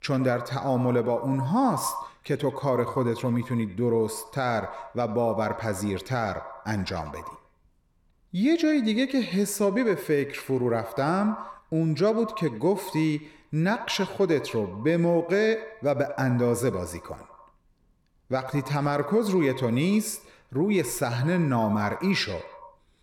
چون در تعامل با اونهاست که تو کار خودت رو میتونی درستتر و باورپذیرتر انجام بدی یه جای دیگه که حسابی به فکر فرو رفتم اونجا بود که گفتی نقش خودت رو به موقع و به اندازه بازی کن وقتی تمرکز روی تو نیست روی صحنه نامرعی شو